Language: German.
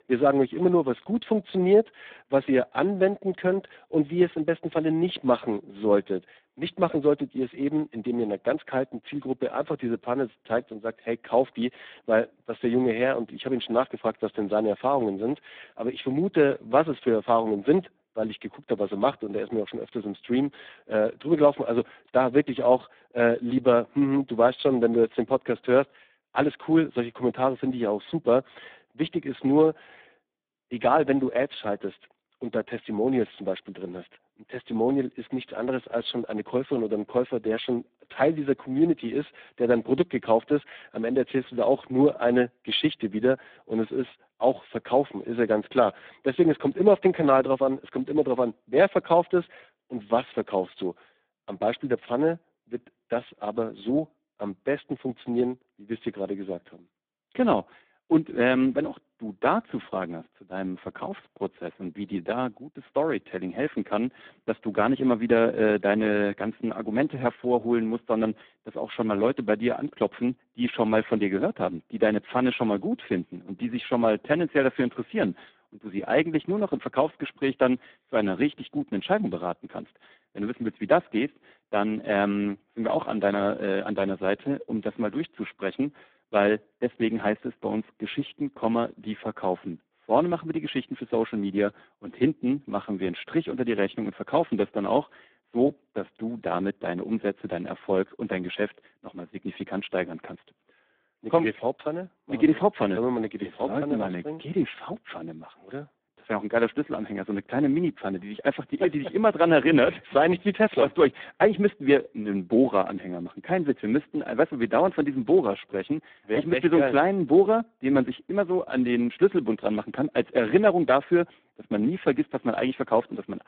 Wir sagen euch immer nur, was gut funktioniert, was ihr anwenden könnt und wie ihr es im besten Falle nicht machen solltet. Nicht machen solltet ihr es eben, indem ihr in einer ganz kalten Zielgruppe einfach diese Panne zeigt und sagt, hey, kauft die, weil was der junge Herr und ich habe ihn schon nachgefragt, was denn seine Erfahrungen sind. Aber ich vermute, was es für Erfahrungen sind weil ich geguckt habe, was er macht und er ist mir auch schon öfters im Stream äh, drüber gelaufen. Also da wirklich auch äh, lieber, hm, hm, du weißt schon, wenn du jetzt den Podcast hörst, alles cool, solche Kommentare finde ich ja auch super. Wichtig ist nur, egal wenn du Ads schaltest und da Testimonials zum Beispiel drin hast, ein Testimonial ist nichts anderes als schon eine Käuferin oder ein Käufer, der schon Teil dieser Community ist, der dein Produkt gekauft ist. Am Ende erzählst du da auch nur eine Geschichte wieder und es ist auch Verkaufen, ist ja ganz klar. Deswegen, es kommt immer auf den Kanal drauf an, es kommt immer darauf an, wer verkauft es und was verkaufst du. Am Beispiel der Pfanne wird das aber so am besten funktionieren, wie wir es dir gerade gesagt haben. Genau. Und ähm, wenn auch du dazu fragen hast zu deinem Verkaufsprozess und wie dir da gutes Storytelling helfen kann, dass du gar nicht immer wieder äh, deine ganzen Argumente hervorholen musst, sondern dass auch schon mal Leute bei dir anklopfen, die schon mal von dir gehört haben, die deine Pfanne schon mal gut finden und die sich schon mal tendenziell dafür interessieren und du sie eigentlich nur noch im Verkaufsgespräch dann zu einer richtig guten Entscheidung beraten kannst. Wenn du wissen willst, wie das geht, dann ähm, sind wir auch an deiner äh, an deiner Seite, um das mal durchzusprechen. Weil deswegen heißt es bei uns Geschichten, die verkaufen. Vorne machen wir die Geschichten für Social Media und hinten machen wir einen Strich unter die Rechnung und verkaufen das dann auch, so dass du damit deine Umsätze, deinen Erfolg und dein Geschäft nochmal signifikant steigern kannst. Komm. Eine GDV-Pfanne? Machen eine GDV-Pfanne. Sollen wir mal eine GDV-Pfanne wir mal eine GDV-Pfanne machen, oder? Das wäre auch ein geiler Schlüsselanhänger, so eine kleine Mini-Pfanne, die dich einfach, die, die dich immer dran erinnert. Sei nicht wie Teflon. Was du, eigentlich müssten wir einen Bohrer-Anhänger machen. Kein Witz. Wir müssten, weißt du, wir dauernd von diesem Bohrer sprechen. Eigentlich müssten wir so einen geil. kleinen Bohrer, den man sich immer so an den Schlüsselbund dran machen kann, als Erinnerung dafür, dass man nie vergisst, was man eigentlich verkauft und dass man